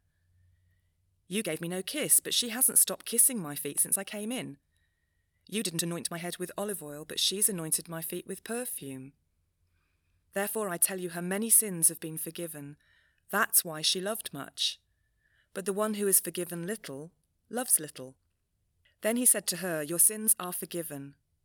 You gave me no kiss, but she hasn't stopped kissing my feet since I came in. You didn't anoint my head with olive oil, but she's anointed my feet with perfume. Therefore, I tell you, her many sins have been forgiven. That's why she loved much. But the one who is forgiven little loves little. Then he said to her, Your sins are forgiven.